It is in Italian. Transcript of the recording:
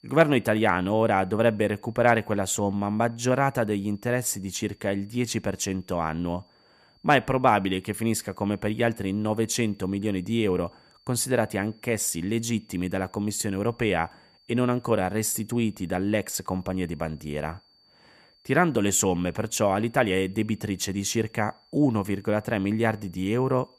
Il governo italiano ora dovrebbe recuperare quella somma maggiorata degli interessi di circa il 10% annuo, ma è probabile che finisca come per gli altri 900 milioni di euro, considerati anch'essi legittimi dalla Commissione europea e non ancora restituiti dall'ex compagnia di bandiera. Tirando le somme, perciò, l'Italia è debitrice di circa 1,3 miliardi di euro